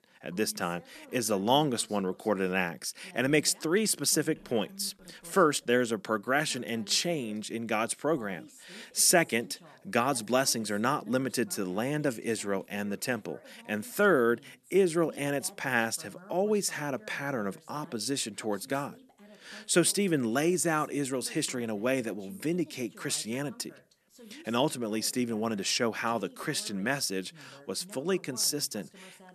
at this time it is the longest one recorded in Acts and it makes 3 specific points. First, there's a progression and change in God's program. Second, God's blessings are not limited to the land of Israel and the temple. And third, Israel and its past have always had a pattern of opposition towards God. So Stephen lays out Israel's history in a way that will vindicate Christianity. And ultimately Stephen wanted to show how the Christian message was fully consistent